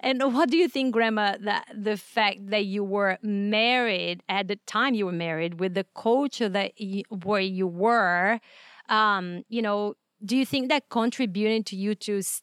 And what do you think, Grandma? That the fact that you were married at the time you were married, with the culture that you, where you were, um, you know, do you think that contributed to you to